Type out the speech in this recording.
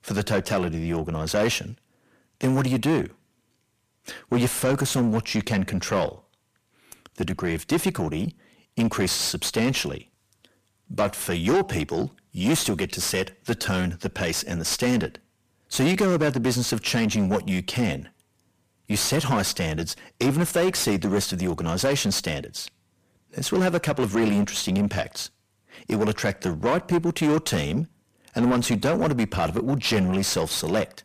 for the totality of the organisation, then what do you do? Well, you focus on what you can control. The degree of difficulty increases substantially. But for your people, you still get to set the tone, the pace, and the standard. So you go about the business of changing what you can. You set high standards, even if they exceed the rest of the organisation's standards. This will have a couple of really interesting impacts. It will attract the right people to your team. And the ones who don't want to be part of it will generally self select.